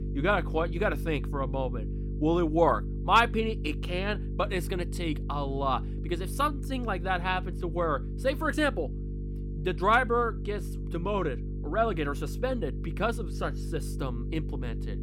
you got to you got to think for a moment will it work my opinion it can but it's going to take a lot because if something like that happens to where say for example the driver gets demoted or relegated or suspended because of such system implemented